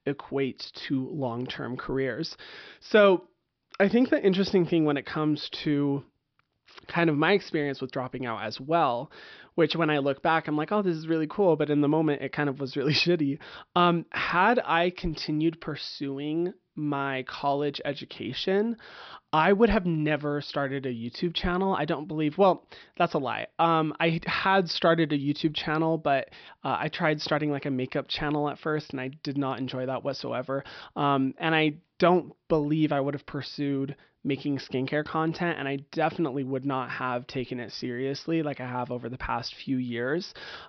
equate to long term careers. So I think the interesting thing when it comes to Kind of my experience with dropping out as well, which when I look back, I'm like, oh, this is really cool. But in the moment, it kind of was really shitty. Um, had I continued pursuing my college education, I would have never started a YouTube channel. I don't believe, well, that's a lie. Um, I had started a YouTube channel, but uh, I tried starting like a makeup channel at first and I did not enjoy that whatsoever. Um, and I don't believe I would have pursued. Making skincare content, and I definitely would not have taken it seriously like I have over the past few years.